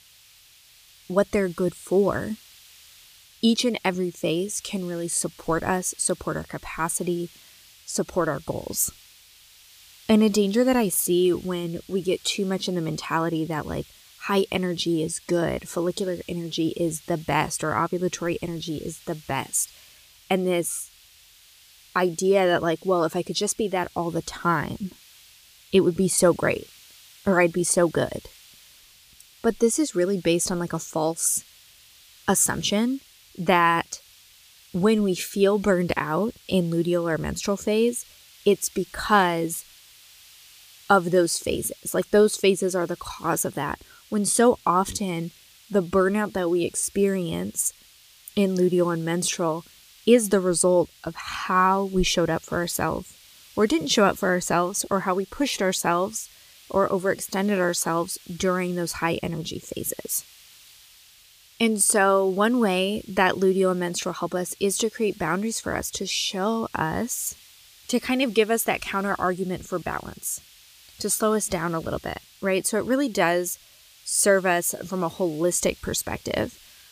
what they're good for, each and every phase can really support us, support our capacity, support our goals. And a danger that I see when we get too much in the mentality that, like, high energy is good, follicular energy is the best, or ovulatory energy is the best. And this idea that, like, well, if I could just be that all the time, it would be so great, or I'd be so good. But this is really based on, like, a false assumption that when we feel burned out in luteal or menstrual phase, it's because. Of those phases, like those phases are the cause of that. When so often the burnout that we experience in luteal and menstrual is the result of how we showed up for ourselves or didn't show up for ourselves or how we pushed ourselves or overextended ourselves during those high energy phases. And so, one way that luteal and menstrual help us is to create boundaries for us, to show us, to kind of give us that counter argument for balance. To slow us down a little bit, right? So it really does serve us from a holistic perspective.